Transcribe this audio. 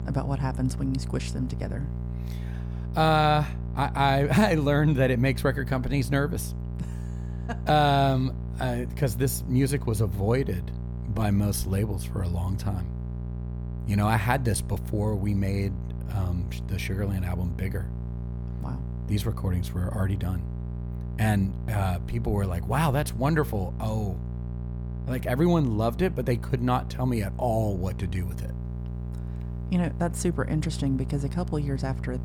about what happens when you squish them together? Uh, I, I, I learned that it makes record companies nervous because um, this music was avoided by most labels for a long time you know i had this before we made um the sugarland album bigger wow. these recordings were already done and uh people were like wow that's wonderful oh like everyone loved it but they could not tell me at all what to do with it you know that's super interesting because a couple of years after